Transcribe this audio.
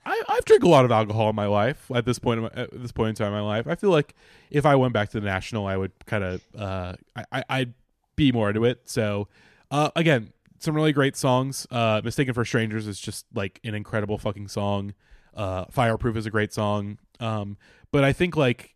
I, I, I've drank a lot of alcohol in my life at this point my, at this point in time in my life. I feel like if I went back to the national, I would kind of uh, – I'd be more into it. So, uh, again, some really great songs. Uh, Mistaken for Strangers is just, like, an incredible fucking song. Uh, Fireproof is a great song. Um, but I think, like